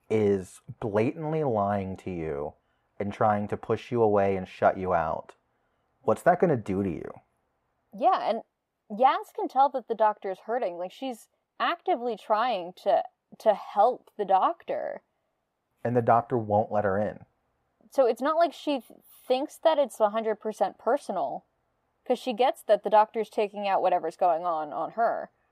is blatantly lying to you and trying to push you away and shut you out what's that going to do to you yeah and Yaz can tell that the doctor is hurting like she's actively trying to to help the doctor and the doctor won't let her in so it's not like she thinks that it's 100% personal cuz she gets that the doctor's taking out whatever's going on on her